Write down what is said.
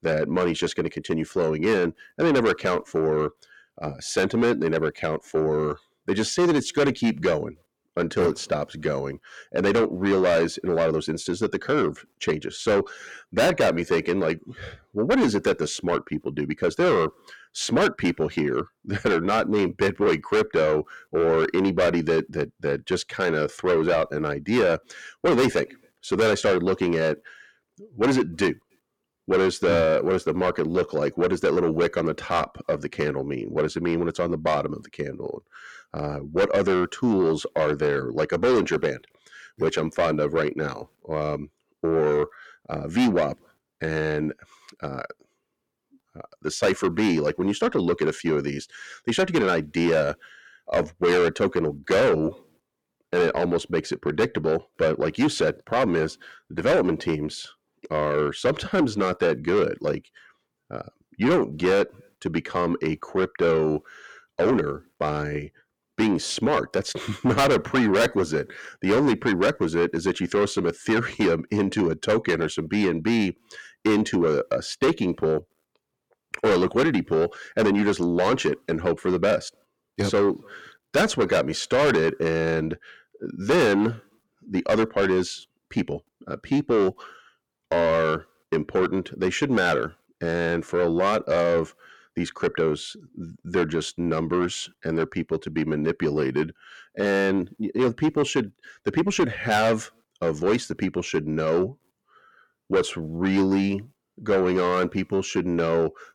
that money's just going to continue flowing in and they never account for uh, sentiment they never account for they just say that it's going to keep going until yep. it stops going and they don't realize in a lot of those instances that the curve changes so that got me thinking like well what is it that the smart people do because there are smart people here that are not named BitBoy Crypto or anybody that, that, that just kind of throws out an idea. What do they think? So then I started looking at what does it do? What is the, what does the market look like? What does that little wick on the top of the candle mean? What does it mean when it's on the bottom of the candle? Uh, what other tools are there like a Bollinger band, which I'm fond of right now, um, or, uh, VWAP and, uh, Uh, The Cypher B, like when you start to look at a few of these, you start to get an idea of where a token will go and it almost makes it predictable. But, like you said, the problem is the development teams are sometimes not that good. Like, uh, you don't get to become a crypto owner by being smart. That's not a prerequisite. The only prerequisite is that you throw some Ethereum into a token or some BNB into a, a staking pool. Or a liquidity pool, and then you just launch it and hope for the best. Yep. So that's what got me started. And then the other part is people. Uh, people are important. They should matter. And for a lot of these cryptos, they're just numbers and they're people to be manipulated. And you know, the people should the people should have a voice. The people should know what's really going on people should know